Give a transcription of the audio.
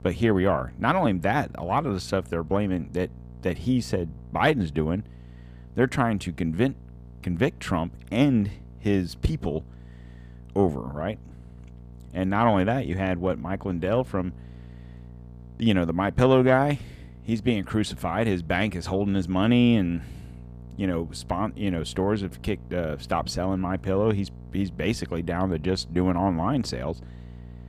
but here we are. not only that, a lot of the stuff they're blaming that, that he said, biden's doing, they're trying to convict, convict trump and his people over, right? and not only that, you had what michael lindell from, you know, the my pillow guy, He's being crucified. His bank is holding his money, and you know, spawn, you know, stores have kicked, uh, stopped selling my pillow. He's he's basically down to just doing online sales.